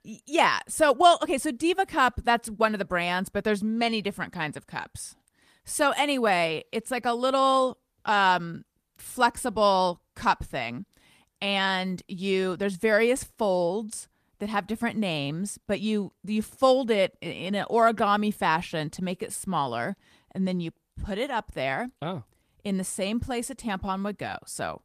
yeah so well okay so diva cup that's one of the brands but there's many different kinds of cups so anyway it's like a little um, flexible cup thing and you there's various folds that have different names but you you fold it in an origami fashion to make it smaller and then you put it up there. Oh. in the same place a tampon would go so